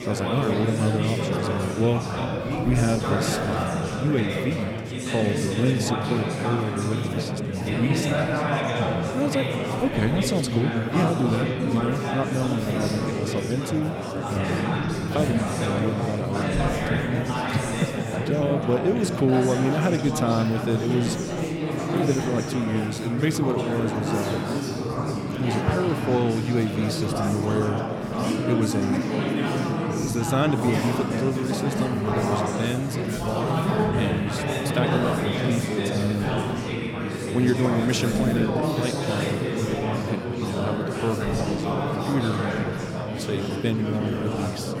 So I was like, all right, well, what are my other options? They're like, well, we have this um, UAV called the Wind Supported Aerial Delivery System, the WESADS. Mm-hmm. And I was like, okay, that sounds cool. Yeah, I'll do that. You know, not knowing what I was going to get myself into. Uh, if I would have known about it, I would never have taken that job, but it was cool. I mean, I had a good time with it. It was, I think it did it for like two years. And basically what it was was um, it was a parafoil UAV system to where it was a, it was designed to be a leaflet delivery system where there was bins on the bottom mm-hmm. and you s- stacked them up with leaflets and then, when you're doing your mission planning, your flight plan, you could, you know, however the program was in the computer, you could say bin one release